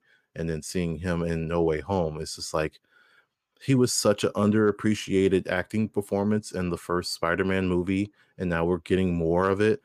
and then seeing him in no way home it's just like he was such an underappreciated acting performance in the first spider-man movie and now we're getting more of it